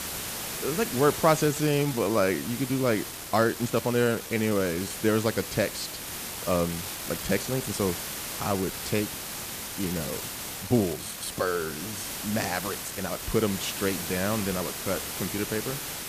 was like word processing but like you could do like art and stuff on there anyways there was like a text um like text links and so I would take you know Bulls Spurs Mavericks and I would put them straight down and then I would cut computer paper